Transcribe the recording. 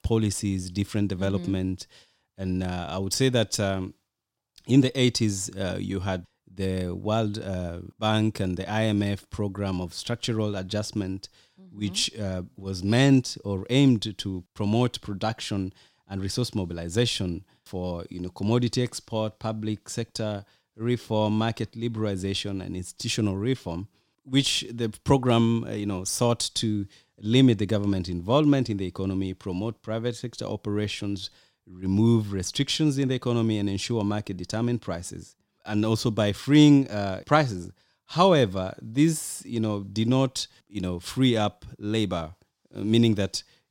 policies, different development, mm-hmm. and uh, I would say that um, in the eighties uh, you had the World uh, Bank and the IMF program of structural adjustment, mm-hmm. which uh, was meant or aimed to promote production and resource mobilization for you know, commodity export public sector reform market liberalization and institutional reform which the program you know sought to limit the government involvement in the economy promote private sector operations remove restrictions in the economy and ensure market determined prices and also by freeing uh, prices however this you know did not you know free up labor meaning that